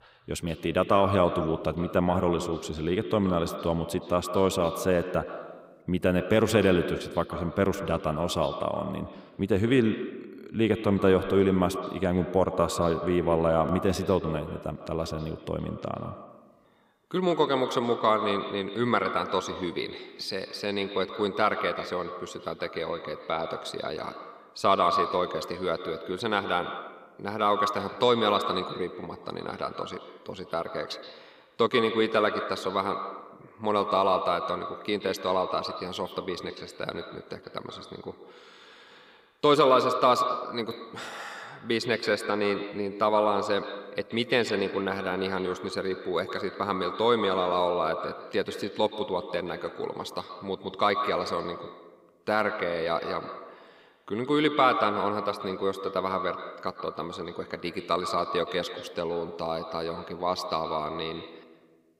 jos miettii dataohjautuvuutta, että mitä mahdollisuuksia se liiketoiminnallisesti tuo, mutta sitten taas toisaalta se, että mitä ne perusedellytykset vaikka sen perusdatan osalta on, niin miten hyvin liiketoimintajohto ylimmässä ikään kuin portaassa viivalla ja miten sitoutuneet tällaisen tällaiseen toimintaan on? Kyllä mun kokemuksen mukaan niin, niin ymmärretään tosi hyvin se, se niin kuin, että kuin tärkeää se on, että pystytään tekemään oikeita päätöksiä ja saadaan siitä oikeasti hyötyä. Että kyllä se nähdään, nähdään oikeastaan ihan toimialasta niin kuin riippumatta, niin nähdään tosi, tosi tärkeäksi. Toki niin kuin itselläkin tässä on vähän monelta alalta, että on niin kuin kiinteistöalalta ja sitten ihan softa ja nyt, nyt ehkä tämmöisestä niin Toisenlaisesta taas niin kuin, bisneksestä, niin, niin tavallaan se, että miten se niin nähdään ihan just, niin se riippuu ehkä siitä vähän millä toimialalla olla, että, että tietysti siitä lopputuotteen näkökulmasta, mutta mut kaikkialla se on niin kuin tärkeä ja, ja kyllä niin kuin ylipäätään onhan tästä, niin kuin, jos tätä vähän katsoo tämmöisen niin kuin ehkä digitalisaatiokeskusteluun tai, tai johonkin vastaavaan, niin